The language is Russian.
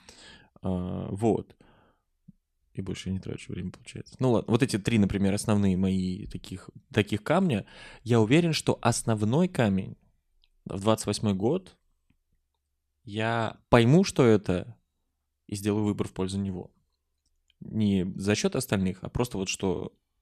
время, да. А, вот. И больше я не трачу время, получается. Ну ладно, вот эти три, например, основные мои таких, таких камня, я уверен, что основной камень в 28-й год я пойму, что это, и сделаю выбор в пользу него. Не за счет остальных, а просто вот что